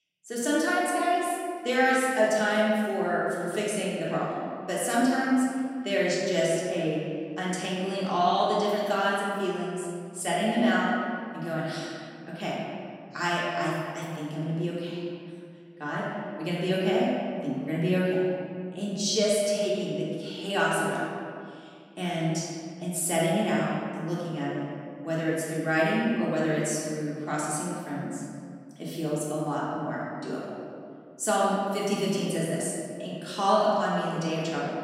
So sometimes guys, there is a time for for fixing the problem. But sometimes there's just a untangling all the different thoughts and feelings, setting them out and going, "Okay, I I I think I'm going to be okay. God, we're going to be okay. I think we're going to be okay." And just taking the chaos of it all and and setting it out and looking at it whether it's through writing or whether it's through processing with friends it feels a lot more doable psalm 50:15 says this and call upon me in the day of trouble